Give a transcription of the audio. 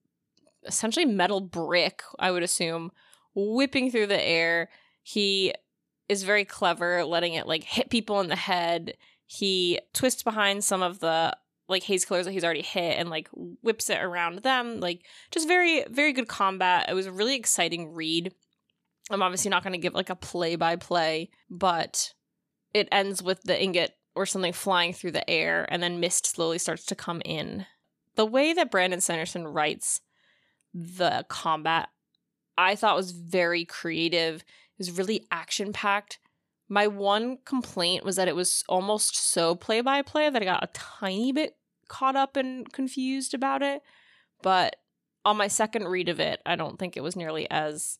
essentially metal brick, I would assume, whipping through the air. He is very clever letting it like hit people in the head. He twists behind some of the like haze killers that he's already hit and like whips it around them. Like just very very good combat. It was a really exciting read. I'm obviously not going to give like a play-by-play, but it ends with the ingot or something flying through the air and then mist slowly starts to come in. The way that Brandon Sanderson writes the combat, I thought was very creative. It was really action packed. My one complaint was that it was almost so play by play that I got a tiny bit caught up and confused about it. But on my second read of it, I don't think it was nearly as